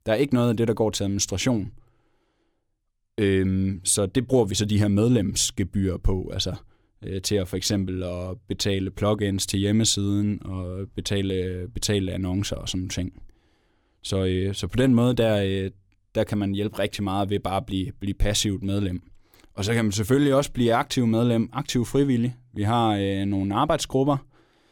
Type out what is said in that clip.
Der er ikke noget af det, der går til administration. Øhm, så det bruger vi så de her medlemsgebyrer på, altså øh, til at for eksempel at betale plugins til hjemmesiden og betale, betale annoncer og sådan nogle ting. Så, øh, så på den måde, der der kan man hjælpe rigtig meget ved bare at blive, blive passivt medlem. Og så kan man selvfølgelig også blive aktiv medlem. Aktiv frivillig. Vi har øh, nogle arbejdsgrupper,